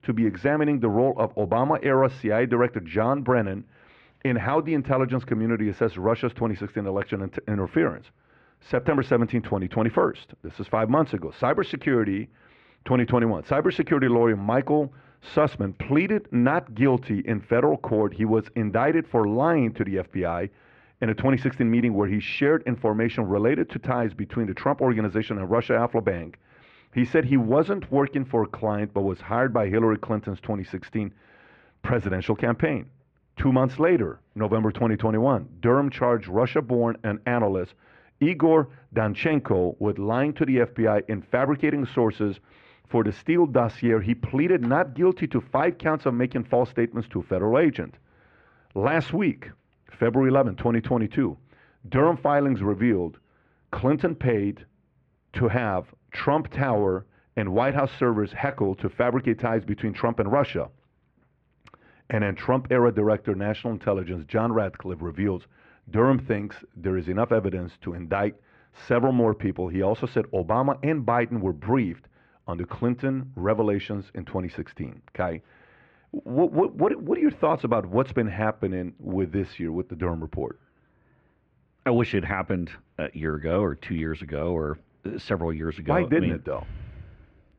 to be examining the role of Obama-era CIA director John Brennan. In how the intelligence community assessed Russia's 2016 election int- interference. September 17, 2021. This is five months ago. Cybersecurity, 2021. Cybersecurity lawyer Michael Sussman pleaded not guilty in federal court. He was indicted for lying to the FBI in a 2016 meeting where he shared information related to ties between the Trump organization and Russia Afla Bank. He said he wasn't working for a client but was hired by Hillary Clinton's 2016 presidential campaign. Two months later, November 2021, Durham charged Russia born and analyst Igor Danchenko with lying to the FBI in fabricating sources for the Steele dossier. He pleaded not guilty to five counts of making false statements to a federal agent. Last week, February 11, 2022, Durham filings revealed Clinton paid to have Trump Tower and White House servers heckle to fabricate ties between Trump and Russia. And then Trump era director, of national intelligence, John Radcliffe reveals Durham thinks there is enough evidence to indict several more people. He also said Obama and Biden were briefed on the Clinton revelations in 2016. Kai, what, what, what are your thoughts about what's been happening with this year with the Durham report? I wish it happened a year ago or two years ago or several years ago. Why didn't I mean, it, though?